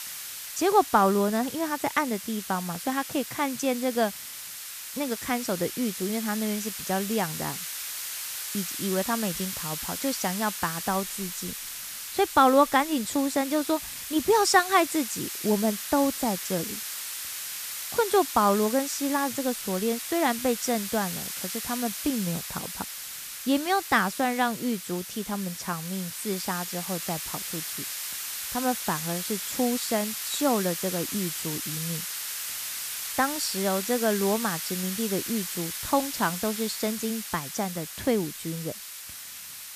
。结果保罗呢，因为他在暗的地方嘛，所以他可以看见这个那个看守的狱卒，因为他那边是比较亮的、啊。以以为他们已经逃跑，就想要拔刀自尽，所以保罗赶紧出声，就说：“你不要伤害自己，我们都在这里。”困住保罗跟希拉的这个锁链虽然被震断了，可是他们并没有逃跑，也没有打算让狱卒替他们偿命自杀之后再跑出去，他们反而是出声救了这个狱卒一命。当时哦，这个罗马殖民地的狱卒通常都是身经百战的退伍军人